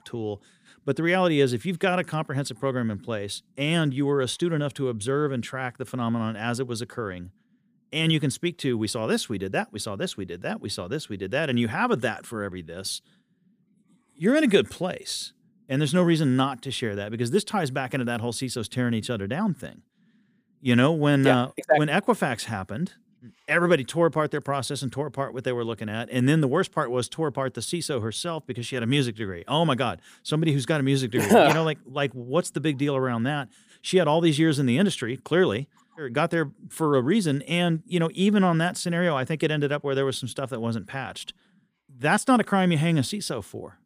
tool? But the reality is, if you've got a comprehensive program in place and you were astute enough to observe and track the phenomenon as it was occurring. And you can speak to we saw this, we did that. We saw this, we did that. We saw this, we did that. And you have a that for every this, you're in a good place. And there's no reason not to share that because this ties back into that whole CISO's tearing each other down thing. You know when yeah, uh, exactly. when Equifax happened, everybody tore apart their process and tore apart what they were looking at. And then the worst part was tore apart the CISO herself because she had a music degree. Oh my God, somebody who's got a music degree. you know, like like what's the big deal around that? She had all these years in the industry, clearly. Got there for a reason, and you know, even on that scenario, I think it ended up where there was some stuff that wasn't patched. That's not a crime you hang a CISO for,